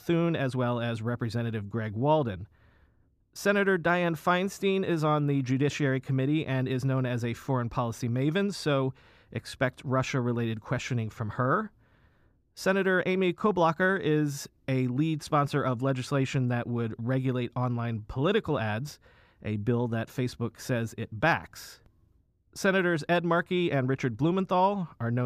Thune, as well as Representative Greg Walden. Senator Dianne Feinstein is on the Judiciary Committee and is known as a foreign policy maven, so expect Russia related questioning from her. Senator Amy Koblocker is a lead sponsor of legislation that would regulate online political ads, a bill that Facebook says it backs. Senators Ed Markey and Richard Blumenthal are